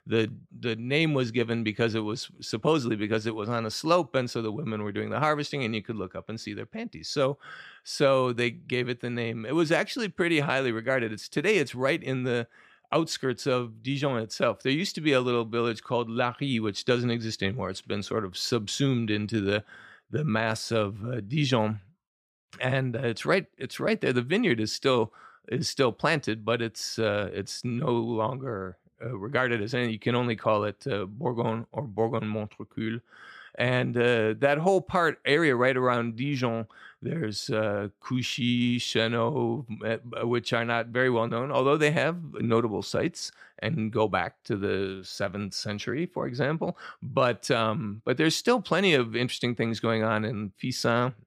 the the name was given because it was supposedly because it was on a slope, and so the women were doing the harvesting and you could look up and see their panties. So so they gave it the name. It was actually pretty highly regarded. It's today it's right in the outskirts of Dijon itself. There used to be a little village called Larry, which doesn't exist anymore. It's been sort of subsumed into the the mass of uh, Dijon, and uh, it's right—it's right there. The vineyard is still is still planted, but it's uh, it's no longer uh, regarded as any. You can only call it uh, Bourgogne or Bourgogne montrecul and uh, that whole part area right around Dijon, there's uh, Couchy, Chenot, which are not very well known, although they have notable sites and go back to the seventh century, for example. But um, but there's still plenty of interesting things going on in Fissan